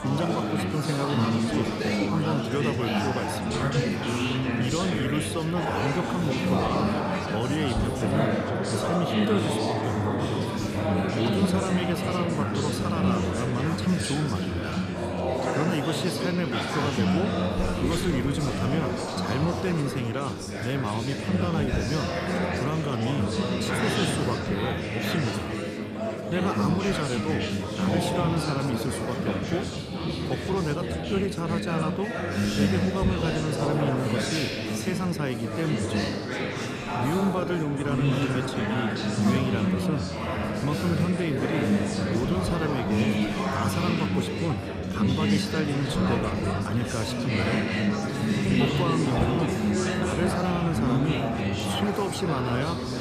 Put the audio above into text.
인정받고 싶은 생각은 없는지 한번 들여다 볼 필요가 있습니다. 이런 이룰 수 없는 완벽한 목표가 머리에 입력되면 삶이 힘들어질 수밖에 없는데요 모든 사람에게 사랑받도록 살아라 라는 말은 참 좋은 말입니다 그러나 이것이 삶의 목표가 되고 그것을 이루지 못하면 잘못된 인생이라 내 마음이 판단하게 되면 불안감이 치솟을 수밖에 없습니다 내가 아무리 잘해도 나를 싫어하는 사람이 있을 수밖에 없고 거꾸로 내가 특별히 잘하지 않아도 내게 호감을 가지는 사람이 있는 것이 세상 사이기 때문이죠. 미움받을 용기라는 이름의 책이 유행이라는 것은 그만큼 현대인들이 모든 사람에게 다 사랑받고 싶은 강박에 시달리는 증거가 아닐까 싶은데요. 행복과학 연구는 나를 사랑하는 사람이 수도 없이 많아야